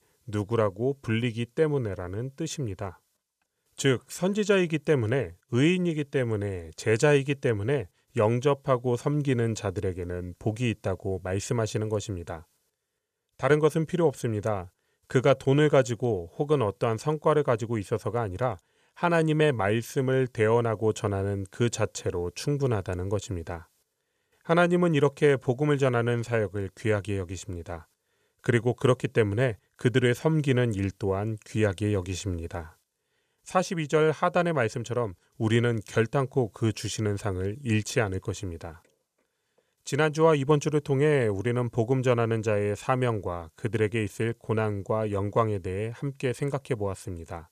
누구라고 불리기 때문에 라는 뜻입니다. 즉, 선지자이기 때문에, 의인이기 때문에, 제자이기 때문에 영접하고 섬기는 자들에게는 복이 있다고 말씀하시는 것입니다. 다른 것은 필요 없습니다. 그가 돈을 가지고 혹은 어떠한 성과를 가지고 있어서가 아니라, 하나님의 말씀을 대언하고 전하는 그 자체로 충분하다는 것입니다. 하나님은 이렇게 복음을 전하는 사역을 귀하게 여기십니다. 그리고 그렇기 때문에 그들의 섬기는 일 또한 귀하게 여기십니다. 42절 하단의 말씀처럼 우리는 결단코 그 주시는 상을 잃지 않을 것입니다. 지난주와 이번 주를 통해 우리는 복음 전하는 자의 사명과 그들에게 있을 고난과 영광에 대해 함께 생각해 보았습니다.